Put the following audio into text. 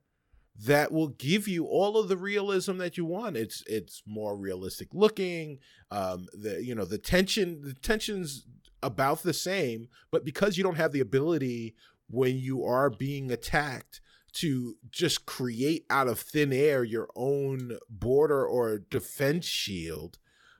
That will give you all of the realism that you want. It's it's more realistic looking. Um, the you know the tension the tensions about the same, but because you don't have the ability when you are being attacked to just create out of thin air your own border or defense shield,